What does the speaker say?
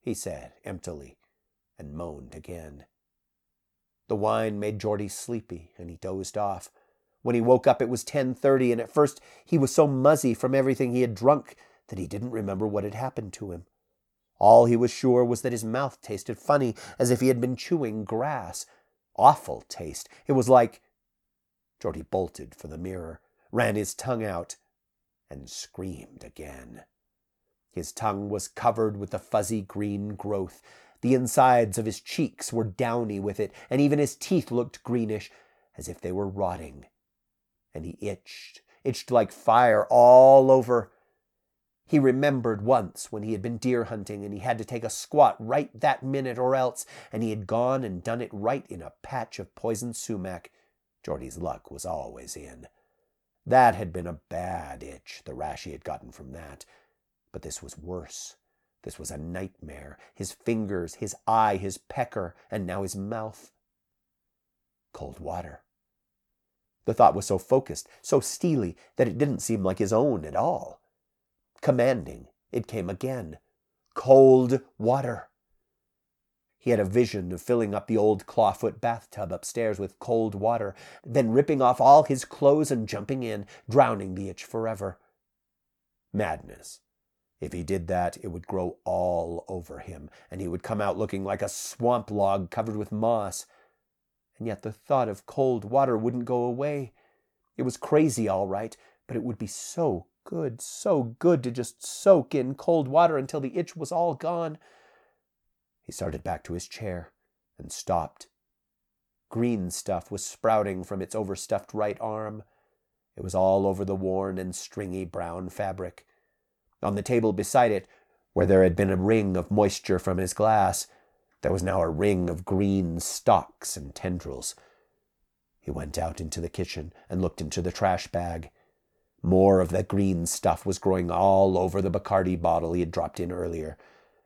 he said emptily, and moaned again. The wine made Geordie sleepy, and he dozed off. When he woke up it was ten thirty, and at first he was so muzzy from everything he had drunk that he didn't remember what had happened to him. All he was sure was that his mouth tasted funny, as if he had been chewing grass, Awful taste it was like Geordie bolted for the mirror, ran his tongue out, and screamed again. His tongue was covered with the fuzzy green growth, the insides of his cheeks were downy with it, and even his teeth looked greenish as if they were rotting, and he itched, itched like fire all over. He remembered once when he had been deer hunting and he had to take a squat right that minute or else and he had gone and done it right in a patch of poisoned sumac. Geordie's luck was always in. That had been a bad itch, the rash he had gotten from that. But this was worse. This was a nightmare. His fingers, his eye, his pecker, and now his mouth. Cold water. The thought was so focused, so steely, that it didn't seem like his own at all. Commanding, it came again. Cold water. He had a vision of filling up the old clawfoot bathtub upstairs with cold water, then ripping off all his clothes and jumping in, drowning the itch forever. Madness. If he did that, it would grow all over him, and he would come out looking like a swamp log covered with moss. And yet the thought of cold water wouldn't go away. It was crazy, all right, but it would be so. Good, so good to just soak in cold water until the itch was all gone. He started back to his chair and stopped. Green stuff was sprouting from its overstuffed right arm. It was all over the worn and stringy brown fabric. On the table beside it, where there had been a ring of moisture from his glass, there was now a ring of green stalks and tendrils. He went out into the kitchen and looked into the trash bag. More of that green stuff was growing all over the Bacardi bottle he had dropped in earlier,